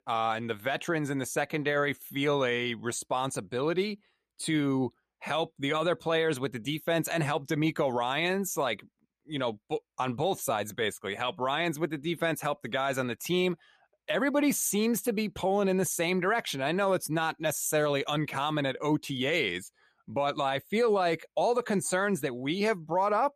uh, and the veterans in the secondary feel a responsibility to help the other players with the defense and help D'Amico Ryan's, like, you know, bo- on both sides, basically help Ryan's with the defense, help the guys on the team. Everybody seems to be pulling in the same direction. I know it's not necessarily uncommon at OTAs, but I feel like all the concerns that we have brought up,